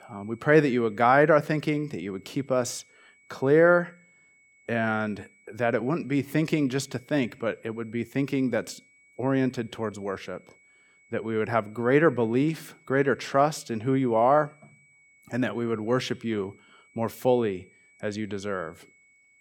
um, we pray that you would guide our thinking, that you would keep us clear, and that it wouldn't be thinking just to think, but it would be thinking that's oriented towards worship, that we would have greater belief, greater trust in who you are, and that we would worship you more fully as you deserve.